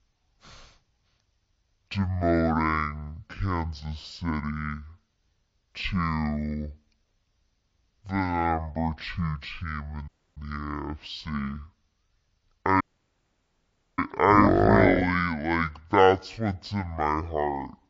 demoting Kansas City to the number two team in the AFC. I, wow. I really like that's what's in my heart.